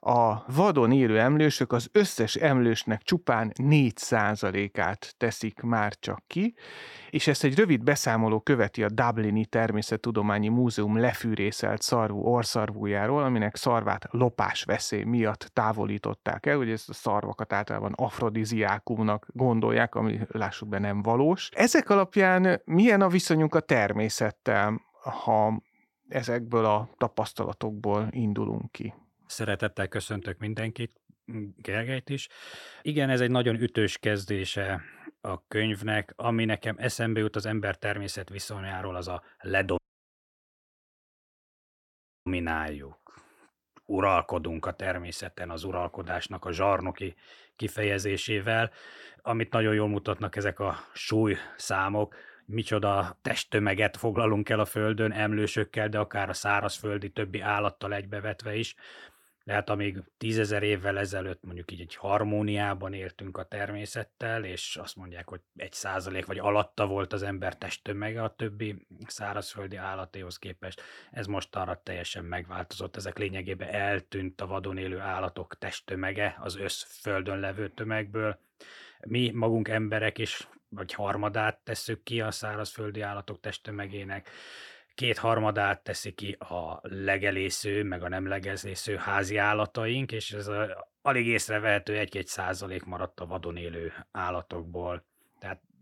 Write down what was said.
a vadon élő emlősök az összes emlősnek csupán 4%-át teszik már csak ki, és ezt egy rövid beszámoló követi a Dublini Természettudományi Múzeum lefűrészelt szarvú orszarvújáról, aminek szarvát lopás veszély miatt távolították el, hogy ez a szarvakat általában afrodiziák, gondolják, ami lássuk be nem valós. Ezek alapján milyen a viszonyunk a természettel, ha ezekből a tapasztalatokból indulunk ki? Szeretettel köszöntök mindenkit, Gergelyt is. Igen, ez egy nagyon ütős kezdése a könyvnek, ami nekem eszembe jut az ember természet viszonyáról, az a ledomináljuk uralkodunk a természeten az uralkodásnak a zsarnoki kifejezésével, amit nagyon jól mutatnak ezek a súly számok, micsoda testtömeget foglalunk el a földön emlősökkel, de akár a szárazföldi többi állattal egybevetve is. Lehet, amíg tízezer évvel ezelőtt mondjuk így egy harmóniában éltünk a természettel, és azt mondják, hogy egy százalék vagy alatta volt az ember testtömege a többi szárazföldi állatéhoz képest, ez most arra teljesen megváltozott. Ezek lényegében eltűnt a vadon élő állatok testömege az összföldön levő tömegből. Mi magunk emberek is vagy harmadát tesszük ki a szárazföldi állatok testtömegének. Két harmadát teszi ki a legelésző meg a nem legelésző házi állataink, és ez a alig észrevehető, egy-egy százalék maradt a vadon élő állatokból. Tehát